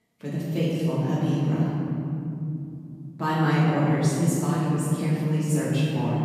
for the faithful Habibra. By my orders, his body was carefully searched for,